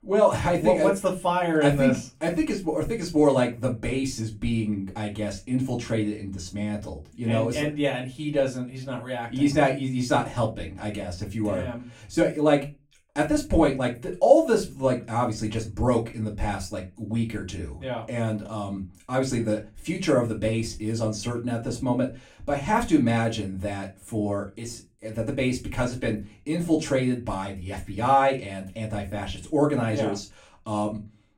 Well, I think what, I, what's the fire in I think, this? I think it's more, I think it's more like the base is being, I guess, infiltrated and dismantled. You know, and, and like, yeah, and he doesn't. He's not reacting. He's not. He's not helping. I guess if you are Damn. so like. At this point, like the, all this, like obviously, just broke in the past like week or two. Yeah, and um, obviously, the future of the base is uncertain at this moment. But I have to imagine that for it's that the base, because it's been infiltrated by the FBI and anti-fascist organizers, yeah. um,